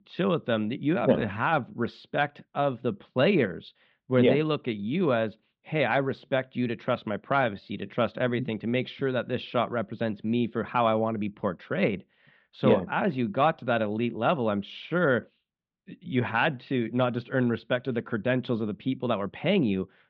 chill with them. You have yeah. to have respect of the players where yeah. they look at you as, hey, I respect you to trust my privacy, to trust everything, to make sure that this shot represents me for how I want to be portrayed. So yeah. as you got to that elite level, I'm sure you had to not just earn respect of the credentials of the people that were paying you,